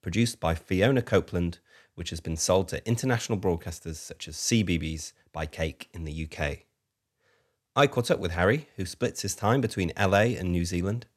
produced by Fiona Copeland, which has been sold to international broadcasters such as CBeebies by Cake in the UK. I caught up with Harry, who splits his time between LA and New Zealand.